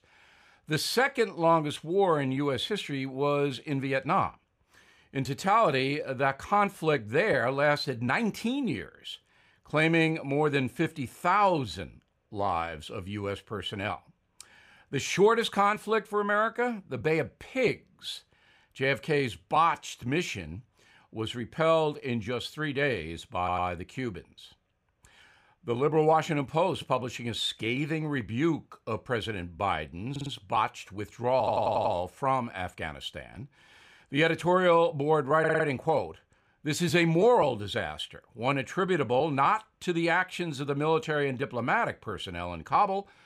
The second longest war in U.S. history was in Vietnam. In totality, that conflict there lasted 19 years, claiming more than 50,000 lives of U.S. personnel. The shortest conflict for America, the Bay of Pigs, JFK's botched mission, was repelled in just three days by the Cubans. The Liberal Washington Post, publishing a scathing rebuke of President Biden's botched withdrawal from Afghanistan, the editorial board writing quote this is a moral disaster one attributable not to the actions of the military and diplomatic personnel in kabul